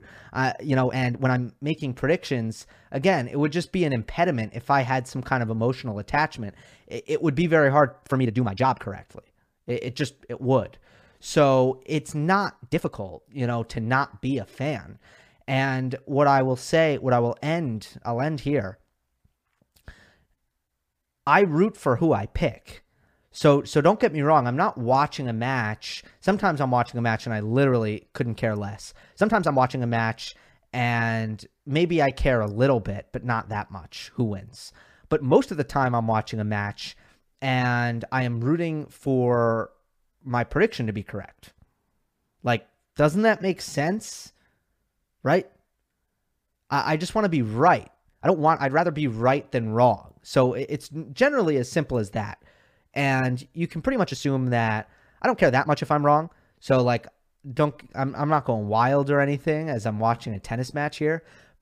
Uh, you know, and when I'm making predictions, again, it would just be an impediment if I had some kind of emotional attachment. It would be very hard for me to do my job correctly. It just, it would. So it's not difficult, you know, to not be a fan. And what I will say, what I will end, I'll end here. I root for who I pick. So, so, don't get me wrong. I'm not watching a match. Sometimes I'm watching a match and I literally couldn't care less. Sometimes I'm watching a match and maybe I care a little bit, but not that much who wins. But most of the time, I'm watching a match and I am rooting for my prediction to be correct. Like, doesn't that make sense? Right? I, I just want to be right. I don't want, I'd rather be right than wrong. So, it, it's generally as simple as that and you can pretty much assume that i don't care that much if i'm wrong so like don't I'm, I'm not going wild or anything as i'm watching a tennis match here